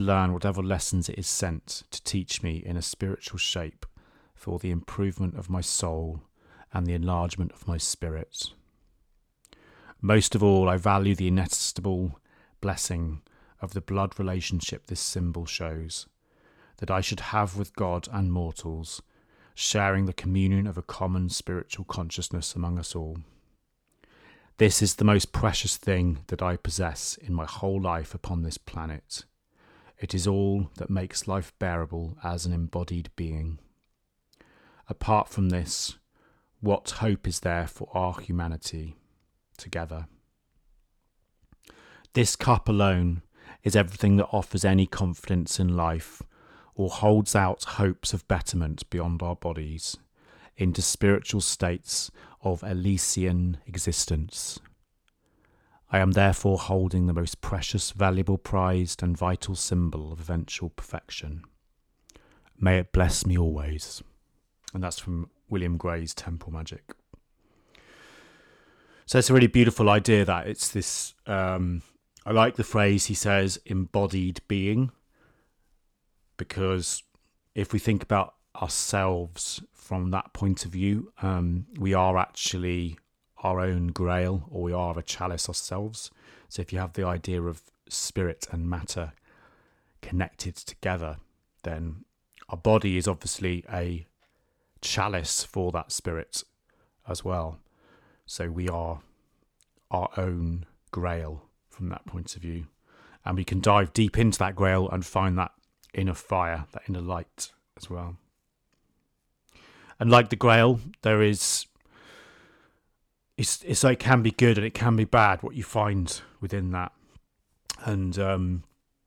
learn whatever lessons it is sent to teach me in a spiritual shape. For the improvement of my soul and the enlargement of my spirit. Most of all, I value the inestimable blessing of the blood relationship this symbol shows, that I should have with God and mortals, sharing the communion of a common spiritual consciousness among us all. This is the most precious thing that I possess in my whole life upon this planet. It is all that makes life bearable as an embodied being. Apart from this, what hope is there for our humanity together? This cup alone is everything that offers any confidence in life or holds out hopes of betterment beyond our bodies into spiritual states of Elysian existence. I am therefore holding the most precious, valuable, prized, and vital symbol of eventual perfection. May it bless me always. And that's from William Gray's Temple Magic. So it's a really beautiful idea that it's this. Um, I like the phrase he says, embodied being. Because if we think about ourselves from that point of view, um, we are actually our own grail or we are a chalice ourselves. So if you have the idea of spirit and matter connected together, then our body is obviously a. Chalice for that spirit as well. So we are our own grail from that point of view. And we can dive deep into that grail and find that inner fire, that inner light as well. And like the grail, there is, it's, it's like it can be good and it can be bad, what you find within that. And, um,